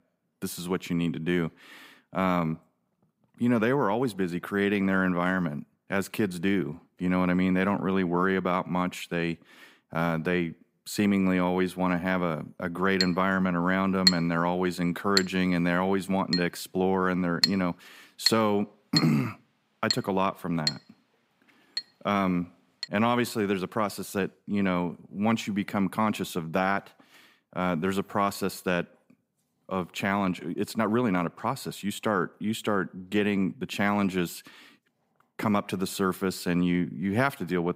this is what you need to do. Um, you know, they were always busy creating their environment as kids do you know what i mean they don't really worry about much they uh, they seemingly always want to have a, a great environment around them and they're always encouraging and they're always wanting to explore and they're you know so i took a lot from that um, and obviously there's a process that you know once you become conscious of that uh, there's a process that of challenge it's not really not a process you start you start getting the challenges Come up to the surface, and you you have to deal